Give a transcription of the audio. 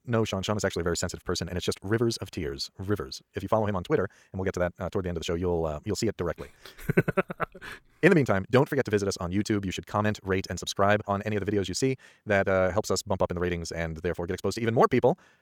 know Sean, Sean is actually a very sensitive person, and it's just rivers of tears, rivers. If you follow him on Twitter, and we'll get to that uh, toward the end of the show, you'll uh, you'll see it directly. In the meantime, don't forget to visit us on YouTube. You should comment, rate, and subscribe on any of the videos you see. That uh, helps us bump up in the ratings and therefore get exposed to even more people.